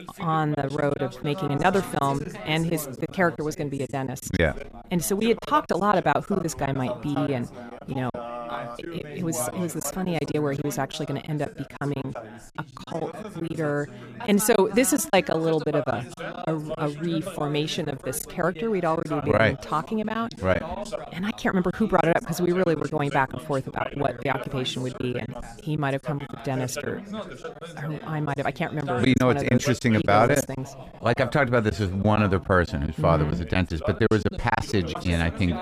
on the road of making another film and his the character was going to be a dentist yeah and so we had talked a lot about who this guy might be and you know uh, it, it, was, it was this funny idea where he was actually going to end up becoming a cult leader and so this is like a little bit of a a, a reformation of this character we'd already been right. talking about right and I can't remember who brought it up because we really were going back and forth about what the occupation would be and he might have come up with a dentist or or I might have I can't remember but you know what's interesting about it things. like I've talked about this with one other person whose father mm-hmm. was a dentist but there was a passage in I think